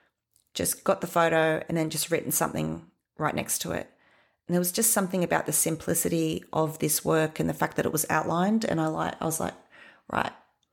just got the photo and then just written something right next to it and there was just something about the simplicity of this work and the fact that it was outlined and i like i was like right